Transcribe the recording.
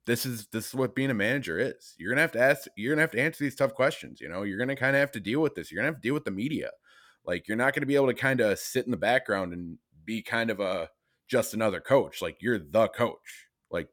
this is this is what being a manager is you're gonna have to ask you're gonna have to answer these tough questions you know you're gonna kind of have to deal with this you're gonna have to deal with the media like you're not gonna be able to kind of sit in the background and be kind of a just another coach like you're the coach like